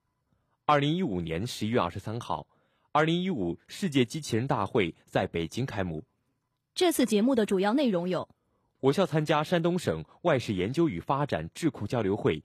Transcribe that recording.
。二零一五年十一月二十三号，二零一五世界机器人大会在北京开幕。这次节目的主要内容有：我校参加山东省外事研究与发展智库交流会